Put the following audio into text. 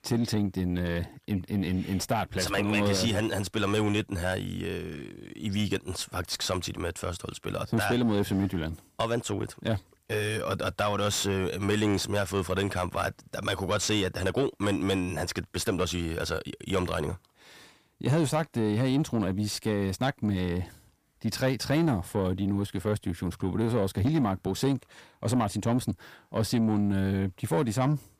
tiltænkt en, øh, en, en, en, startplads. Så man, på en man kan at... sige, han, han, spiller med U19 her i, øh, i weekenden, faktisk samtidig med et førsteholdsspiller. han spiller mod FC Midtjylland. Og vandt så 1 Ja. Uh, og, og der var det også uh, meldingen, som jeg har fået fra den kamp, var, at man kunne godt se, at han er god, men, men han skal bestemt også i, altså, i, i omdrejninger. Jeg havde jo sagt uh, her i introen, at vi skal snakke med de tre trænere for de nordiske divisionsklubber. Det er så Oskar Hillimark, Bo Sink, og så Martin Thomsen. Og Simon, uh, de får de samme